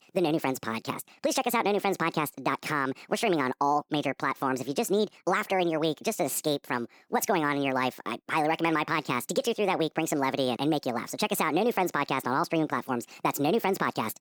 the no new friends podcast please check us out no new friends we're streaming on all major platforms if you just need laughter in your week just an escape from What's going on in your life? I highly recommend my podcast to get you through that week, bring some levity and, and make you laugh. So, check us out, No New Friends Podcast on all streaming platforms. That's no new friends